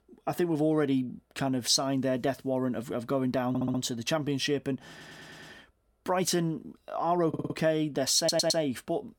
I think we've already kind of signed their death warrant of of going down to the championship and Brighton are okay, they're safe, but